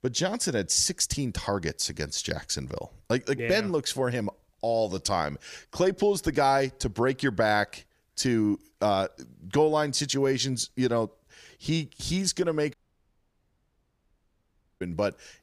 but johnson had 16 targets against jacksonville like like yeah. ben looks for him all the time. Claypool's the guy to break your back to uh goal line situations, you know, he he's gonna make open. But